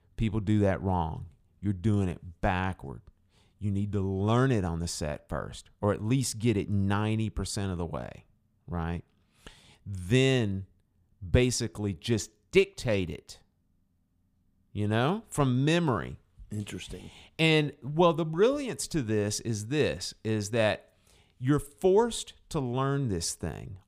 People do that wrong. You're doing it backward. You need to learn it on the set first or at least get it 90% of the way, right? Then basically just dictate it, you know, from memory interesting and well the brilliance to this is this is that you're forced to learn this thing